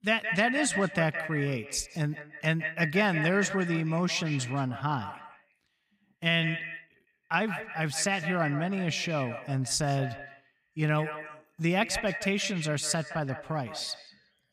that, that is what that creates and and again there's where the emotions run high and i've i've sat here on many a show and said you know the expectations are set by the price